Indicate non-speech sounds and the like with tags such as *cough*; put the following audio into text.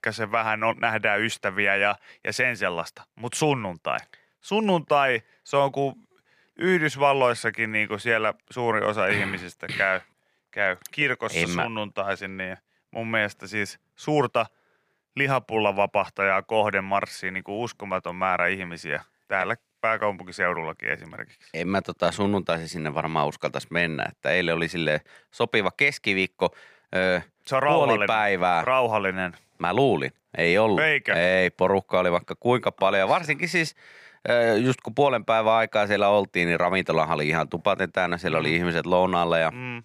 vähän, nähdään ystäviä ja, ja sen sellaista, mutta sunnuntai. Sunnuntai, se on kuin Yhdysvalloissakin, niin siellä suuri osa *coughs* ihmisistä käy, käy kirkossa sunnuntaisin, niin mun mielestä siis suurta lihapulla vapahtajaa kohden marssiin, niin uskomaton määrä ihmisiä. Täällä Pääkaupunkiseudullakin esimerkiksi. En mä tota sunnuntaisin sinne varmaan uskaltaisi mennä. Eilen oli sille sopiva keskiviikko, puolipäivää. Se on puoli rauhallinen, rauhallinen. Mä luulin. Ei ollut. Eikä. Ei, porukkaa oli vaikka kuinka paljon. Varsinkin siis, ö, just kun puolen päivän aikaa siellä oltiin, niin ravintolahan oli ihan täynnä. Siellä oli ihmiset lounaalle. Ja, mm.